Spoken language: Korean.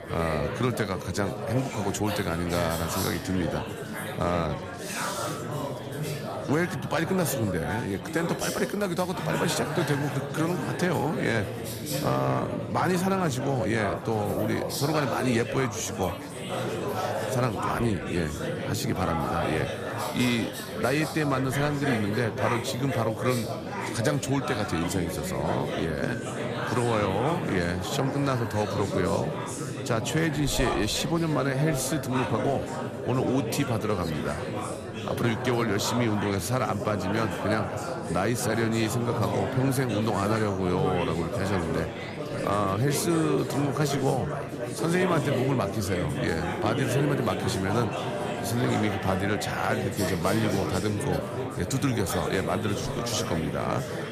그럴 때가 가장 행복하고 좋을 때가 아닌가라는 생각이 듭니다 아왜 이렇게 또 빨리 끝났어 근데 예. 그땐 또 빨리빨리 끝나기도 하고 또 빨리빨리 시작도 되고 그, 그러는 것 같아요 예아 많이 사랑하시고 예또 우리 서로간에 많이 예뻐해 주시고 사랑 많이 예 하시기 바랍니다. 예. 이 나이에 때에 맞는 사장들이 있는데 바로 지금 바로 그런 가장 좋을 때 같아요. 인생에 있어서. 예. 부러워요. 예. 시험 끝나서 더부럽고요 자, 최진 혜 씨의 15년 만에 헬스 등록하고 오늘 OT 받으러 갑니다. 앞으로 6개월 열심히 운동해서 살안 빠지면 그냥 나이 사련이 생각하고 평생 운동 안 하려고요라고 이렇게 하셨는데 아, 헬스 등록하시고 선생님한테 몸을 맡기세요. 예. 바디를 선생님한테 맡기시면은 선생님이 그 바디를 잘 이렇게 저 말리고 다듬고, 예, 두들겨서, 예, 만들어주실, 거, 주실 겁니다.